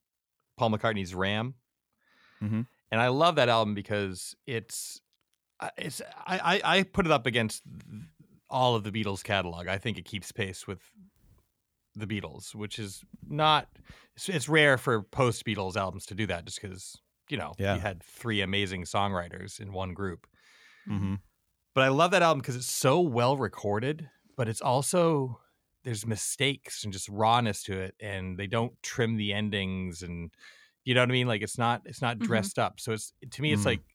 Paul McCartney's Ram, mm-hmm. and I love that album because it's it's I, I I put it up against all of the Beatles catalog. I think it keeps pace with the Beatles, which is not it's, it's rare for post Beatles albums to do that, just because you know yeah. you had three amazing songwriters in one group mm-hmm. but i love that album because it's so well recorded but it's also there's mistakes and just rawness to it and they don't trim the endings and you know what i mean like it's not it's not mm-hmm. dressed up so it's to me it's mm-hmm. like